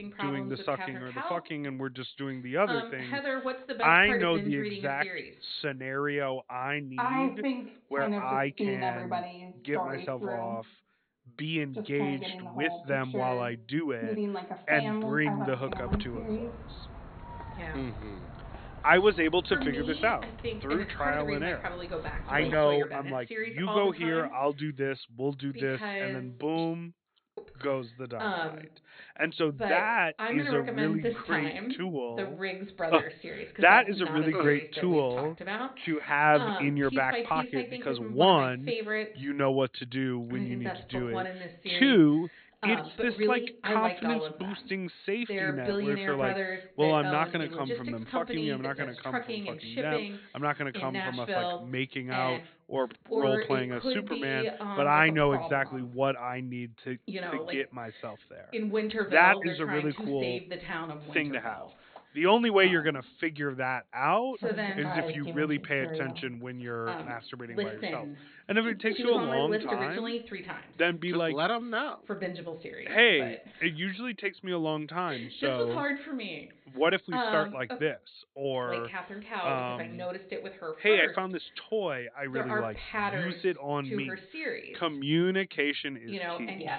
doing the sucking or the fucking and we're just doing the other things. I know the exact scenario I need. Where I can get myself off, be engaged with them while I do it, and bring the hookup to a close. Mm-hmm. I was able to figure this out through trial and error. I know I'm like, you go here, I'll do this, we'll do this, and then boom goes the dynamite. And so that is a really great tool. Ugh. That is a really Ugh. great tool to have in your back pocket because one you know what to do when you need to do it two it's this like confidence boosting safety net where if you're like well I'm not going to come from them fucking me I'm not going to come from fucking them I'm not going to come from us like making out or role playing a superman but I know exactly what I need to to get myself there that is a really cool thing to have the only way you're gonna figure that out is if you really pay attention when you're masturbating by yourself, and if it takes you a long time, then be Just like, "Let them know." Hey, it usually takes me a long time. So, what if we start like this, or, um, hey, I found this toy I really like. Use it on me. Communication is key